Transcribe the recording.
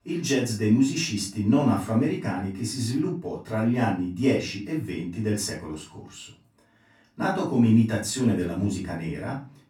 il jazz dei musicisti non afroamericani che si sviluppò tra gli anni 10 e 20 del secolo scorso. Nato come imitazione della musica nera